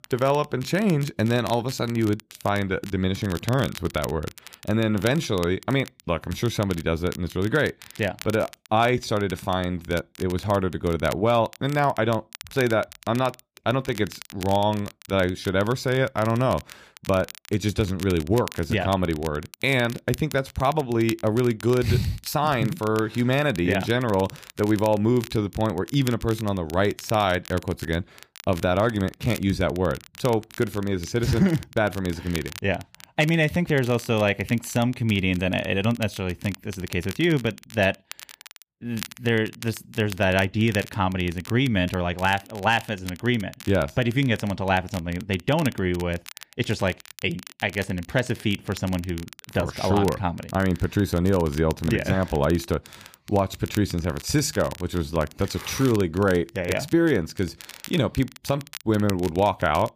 develop and change. And then all of a sudden, you would find a diminishing returns with that word. And then eventually, I mean, look, I'm sure somebody does it and it's really great. Yeah. But uh, I started to find that it was harder to go to that well, and now I don't say that. I'm not. I don't think it's wrong that I should ever say it. I don't know. But it just doesn't really work as a yeah. comedy word. And I think that's probably a really good sign for humanity yeah. in general that we've all moved to the point where even a person on the right side, air quotes again, of that argument can't use that word. So good for me as a citizen, bad for me as a comedian. Yeah. I mean, I think there's also like, I think some comedians, and I, I don't necessarily think this is the case with you, but that there there's, there's that idea that comedy is agreement or like laugh laugh as an agreement yes but if you can get someone to laugh at something they don't agree with it's just like a i guess an impressive feat for someone who does for a sure. lot of comedy i mean patrice o'neill was the ultimate yeah. example i used to watch patrice in san francisco which was like that's a truly great yeah, experience because yeah. you know people, some women would walk out